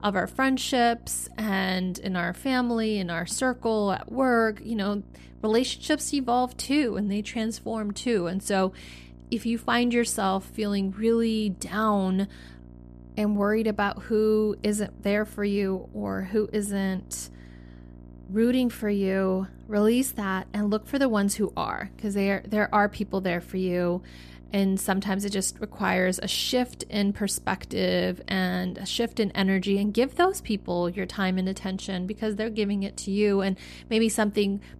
of our friendships and in our family, in our circle, at work, you know, relationships evolve too and they transform too. And so if you find yourself feeling really down and worried about who isn't there for you or who isn't. Rooting for you, release that and look for the ones who are, because are, there are people there for you. And sometimes it just requires a shift in perspective and a shift in energy, and give those people your time and attention because they're giving it to you. And maybe something